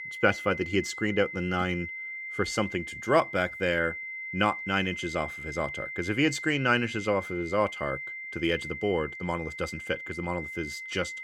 specified that he had screened out the nine for something to drop back there, not nine inches off of his autark. Because if he had screened nine inches off of his autark to the edge of the board, the monolith doesn't fit because the monolith is just